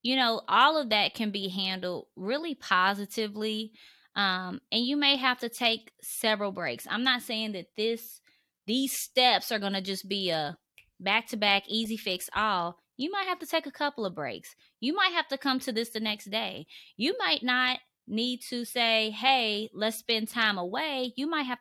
you know, all of that can be handled really positively. Um, and you may have to take several breaks. I'm not saying that this these steps are gonna just be a back-to-back easy fix all. You might have to take a couple of breaks. You might have to come to this the next day. You might not need to say, hey, let's spend time away. you might